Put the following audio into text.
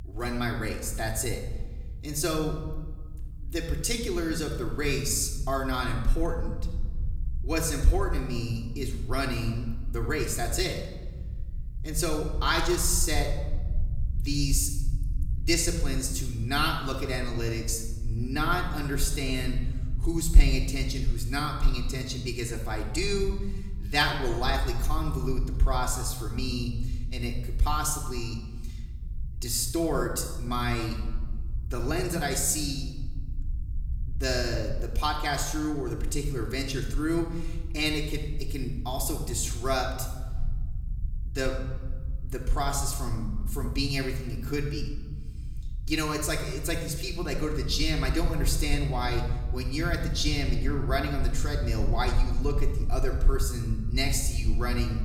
run my race. That's it. And so the particulars of the race are not important what's important to me is running the race that's it and so i just set these disciplines to not look at analytics not understand who's paying attention who's not paying attention because if i do that will likely convolute the process for me and it could possibly distort my the lens that i see the, the podcast through or the particular venture through and it could it can also disrupt the the process from from being everything it could be. You know it's like it's like these people that go to the gym. I don't understand why when you're at the gym and you're running on the treadmill, why you look at the other person next to you running